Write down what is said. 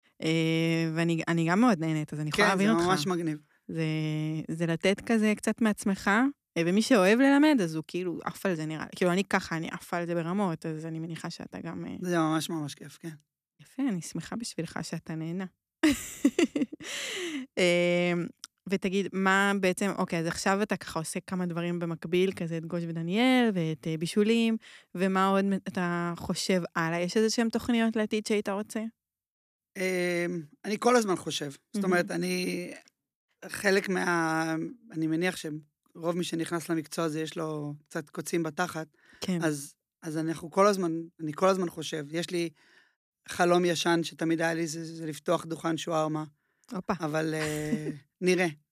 ואני גם מאוד נהנית, אז אני כן, יכולה להבין אותך. כן, זה ממש מגניב. זה לתת כזה קצת מעצמך, ומי שאוהב ללמד, אז הוא כאילו עף על זה, נראה לי, כאילו אני ככה, אני עפה על זה ברמות, אז אני מניחה שאתה גם... זה ממש ממש כיף, כן. יפה, אני שמחה בשבילך שאתה נהנה. ותגיד, מה בעצם, אוקיי, אז עכשיו אתה ככה עושה כמה דברים במקביל, כזה את גוש ודניאל, ואת בישולים, ומה עוד אתה חושב הלאה? יש איזה שהם תוכניות לעתיד שהיית רוצה? אני כל הזמן חושב. זאת אומרת, אני חלק מה... אני מניח שרוב מי שנכנס למקצוע הזה, יש לו קצת קוצים בתחת. כן. אז אנחנו כל הזמן, אני כל הזמן חושב. יש לי חלום ישן שתמיד היה לי, זה לפתוח דוכן שוארמה. אבל...